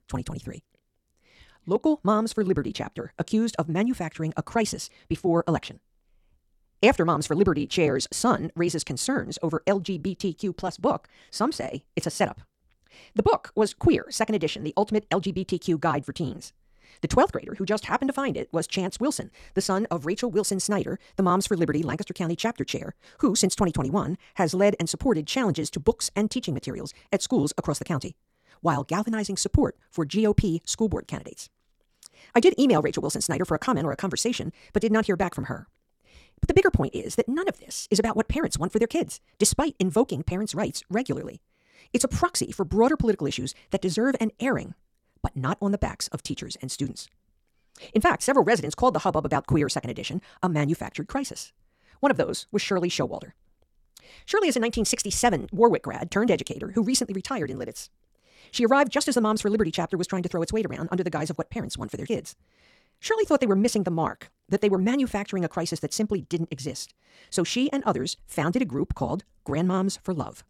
Local Moms for Liberty chapter accused of manufacturing a crisis before election. After Moms for Liberty Chair's son raises concerns over LGBTQ plus book, some say it's a setup. The book was Queer Second Edition, the Ultimate LGBTQ Guide for Teens. The 12th grader who just happened to find it was Chance Wilson, the son of Rachel Wilson Snyder, the Moms for Liberty Lancaster County Chapter Chair. Who since 2021 has led and supported challenges to books and teaching materials at schools across the county while galvanizing support for GOP school board candidates. I did email Rachel Wilson Snyder for a comment or a conversation, but did not hear back from her. But the bigger point is that none of this is about what parents want for their kids despite invoking parents' rights regularly it's a proxy for broader political issues that deserve an airing but not on the backs of teachers and students in fact several residents called the hubbub about queer second edition a manufactured crisis one of those was shirley showalter Shirley is a 1967 Warwick grad turned educator who recently retired in Lidditz. She arrived just as the Moms for Liberty chapter was trying to throw its weight around under the guise of what parents want for their kids. Shirley thought they were missing the mark, that they were manufacturing a crisis that simply didn't exist. So she and others founded a group called Grandmoms for Love.